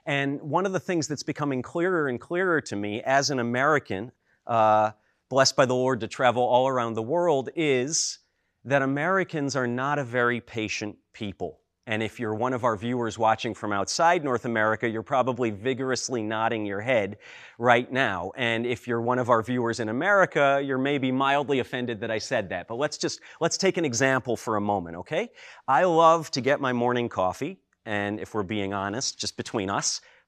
and one of the things that's becoming clearer and clearer to me as an american uh, blessed by the lord to travel all around the world is that americans are not a very patient people and if you're one of our viewers watching from outside north america you're probably vigorously nodding your head right now and if you're one of our viewers in america you're maybe mildly offended that i said that but let's just let's take an example for a moment okay i love to get my morning coffee and if we're being honest just between us